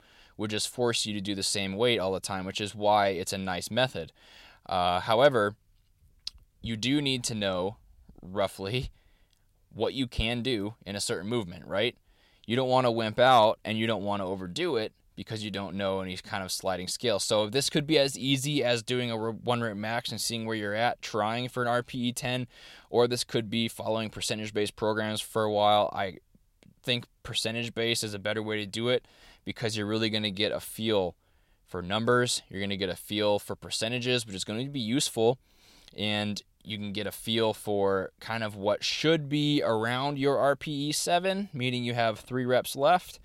would just force you to do the same weight all the time, which is why it's a nice method. Uh, however, you do need to know roughly what you can do in a certain movement, right? You don't wanna wimp out and you don't wanna overdo it because you don't know any kind of sliding scale so this could be as easy as doing a one rep max and seeing where you're at trying for an rpe 10 or this could be following percentage based programs for a while i think percentage based is a better way to do it because you're really going to get a feel for numbers you're going to get a feel for percentages which is going to be useful and you can get a feel for kind of what should be around your RPE 7, meaning you have three reps left